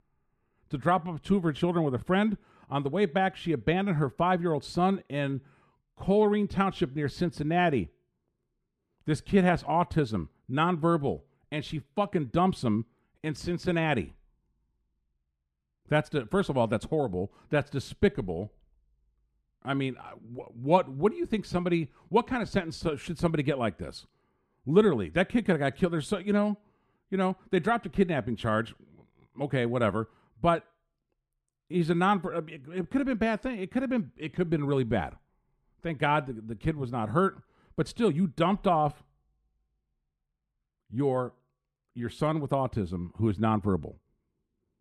To drop off two of her children with a friend on the way back, she abandoned her five-year-old son in Colerain Township near Cincinnati. This kid has autism, nonverbal, and she fucking dumps him in Cincinnati. That's the first of all. That's horrible. That's despicable. I mean, what what do you think somebody? What kind of sentence should somebody get like this? Literally, that kid could have got killed. Or so you know, you know, they dropped a kidnapping charge. Okay, whatever. But he's a it could have been a bad thing. It could have been it could have been really bad. Thank God the, the kid was not hurt. But still, you dumped off your your son with autism, who is nonverbal.